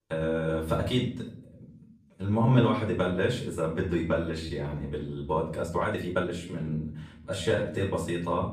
أه فاكيد المهم الواحد يبلش اذا بده يبلش يعني بالبودكاست وعادي في يبلش من اشياء كتير بسيطه